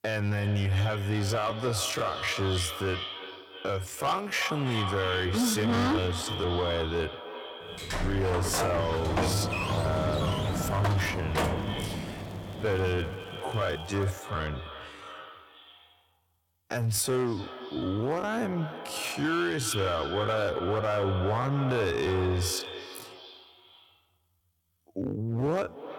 And then you have these other structures that are functionally very mm-hmm. similar to the way that real cells uh, function, but are quite different. And so what I'm curious about what I, what I wonder is what